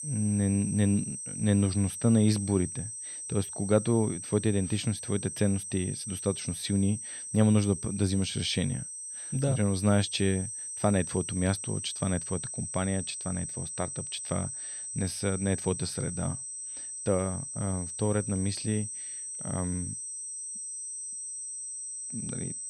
ненужността не, не на изборите. Тоест, когато твоите идентичности, твоите ценности са достатъчно силни, няма нужда да, да взимаш решения. Примерно да. знаеш, че това не е твоето място, че това не е твоята компания, че това не е твой стартъп, че това не, са, не е твоята среда. То, в тоя ред на мисли,